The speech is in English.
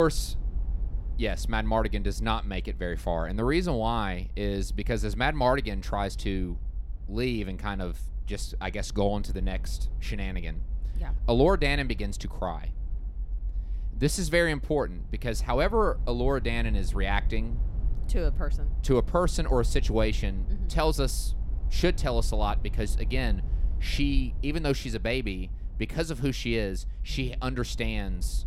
Yes, Mad Mardigan does not make it very far. And the reason why is because as Mad Mardigan tries to leave and kind of just I guess go on to the next shenanigan. Yeah. Alora Dannon begins to cry. This is very important because however Allura Dannon is reacting to a person. To a person or a situation mm-hmm. tells us should tell us a lot because again, she even though she's a baby, because of who she is, she mm-hmm. understands